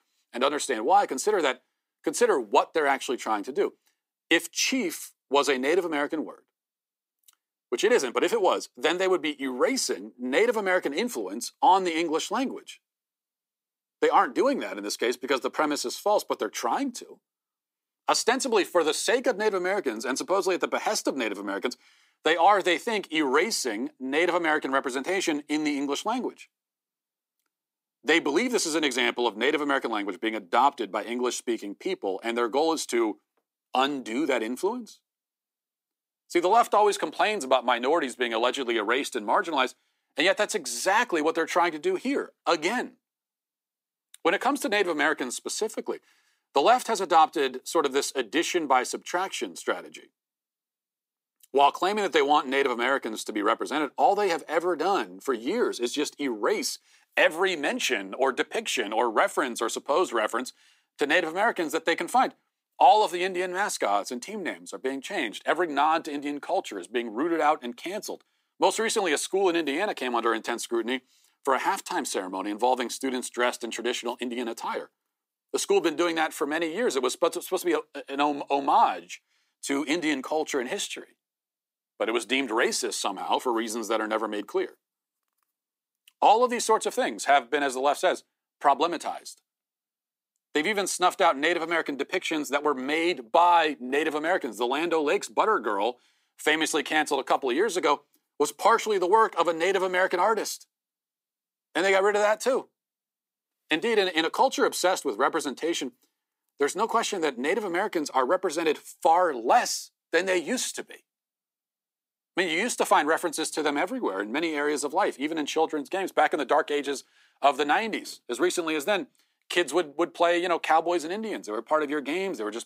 And to understand why, consider that, consider what they're actually trying to do. If "chief" was a Native American word. Which it isn't, but if it was, then they would be erasing Native American influence on the English language. They aren't doing that in this case because the premise is false, but they're trying to. Ostensibly, for the sake of Native Americans and supposedly at the behest of Native Americans, they are, they think, erasing Native American representation in the English language. They believe this is an example of Native American language being adopted by English speaking people, and their goal is to undo that influence. See, the left always complains about minorities being allegedly erased and marginalized, and yet that's exactly what they're trying to do here, again. When it comes to Native Americans specifically, the left has adopted sort of this addition by subtraction strategy. While claiming that they want Native Americans to be represented, all they have ever done for years is just erase every mention or depiction or reference or supposed reference to Native Americans that they can find. All of the Indian mascots and team names are being changed. Every nod to Indian culture is being rooted out and canceled. Most recently, a school in Indiana came under intense scrutiny for a halftime ceremony involving students dressed in traditional Indian attire. The school had been doing that for many years. It was supposed to be an homage to Indian culture and history, but it was deemed racist somehow for reasons that are never made clear. All of these sorts of things have been, as the left says, problematized. They've even snuffed out Native American depictions that were made by Native Americans. The Lando Lakes Butter Girl, famously canceled a couple of years ago, was partially the work of a Native American artist. And they got rid of that too. Indeed, in a culture obsessed with representation, there's no question that Native Americans are represented far less than they used to be. I mean, you used to find references to them everywhere in many areas of life, even in children's games back in the dark ages of the 90s, as recently as then. Kids would, would play, you know, cowboys and Indians. They were part of your games. They were just